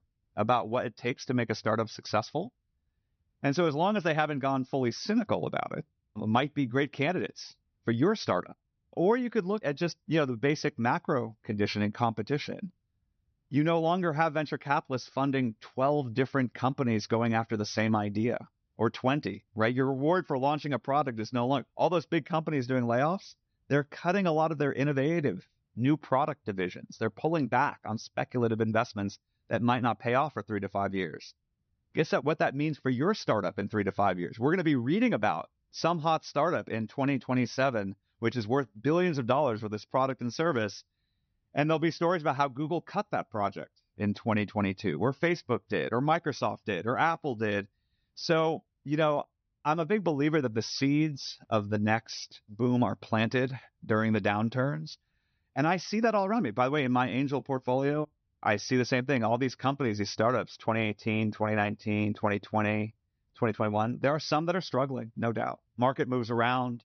about what it takes to make a startup successful and so as long as they haven't gone fully cynical about it they might be great candidates for your startup or you could look at just, you know, the basic macro conditioning competition. You no longer have venture capitalists funding 12 different companies going after the same idea or 20, right? Your reward for launching a product is no longer all those big companies doing layoffs. They're cutting a lot of their innovative new product divisions. They're pulling back on speculative investments that might not pay off for three to five years. Guess what that means for your startup in three to five years? We're going to be reading about some hot startup in 2027 which is worth billions of dollars for this product and service and there'll be stories about how google cut that project in 2022 or facebook did or microsoft did or apple did so you know i'm a big believer that the seeds of the next boom are planted during the downturns and i see that all around me by the way in my angel portfolio i see the same thing all these companies these startups 2018 2019 2020 2021 there are some that are struggling no doubt market moves around